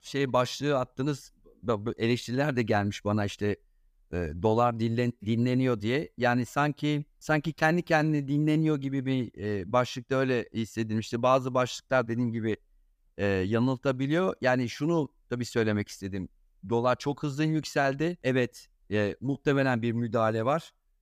şey başlığı attınız. Eleştiriler de gelmiş bana işte e, dolar dinlen- dinleniyor diye. Yani sanki sanki kendi kendine dinleniyor gibi bir e, başlıkta öyle ifade işte. Bazı başlıklar dediğim gibi e, yanıltabiliyor. Yani şunu da bir söylemek istedim. Dolar çok hızlı yükseldi. Evet. E, muhtemelen bir müdahale var.